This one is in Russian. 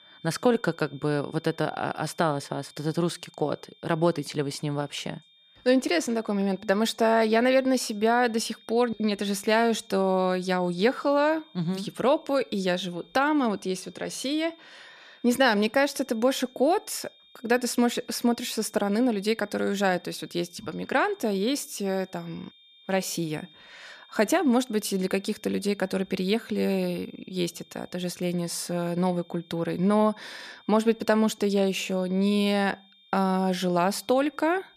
Насколько как бы вот это осталось у вас, вот этот русский код? Работаете ли вы с ним вообще? Ну, интересный такой момент, потому что я, наверное, себя до сих пор не отождествляю, что я уехала uh-huh. в Европу, и я живу там, а вот есть вот Россия. Не знаю, мне кажется, это больше код, когда ты смотришь со стороны на людей, которые уезжают. То есть вот есть типа мигранта, есть там Россия. Хотя, может быть, и для каких-то людей, которые переехали, есть это отождествление с новой культурой. Но, может быть, потому что я еще не а, жила столько.